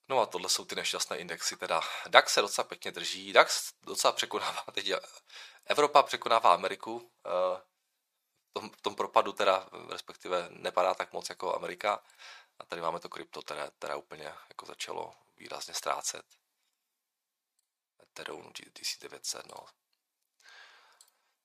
No a tohle jsou ty nešťastné indexy teda. DAX se docela pěkně drží, DAX docela překonává teď, je, Evropa překonává Ameriku, v tom, tom propadu teda respektive nepadá tak moc jako Amerika. A tady máme to krypto, které, které, úplně jako začalo výrazně ztrácet. Ethereum 1900, G- G- G- G-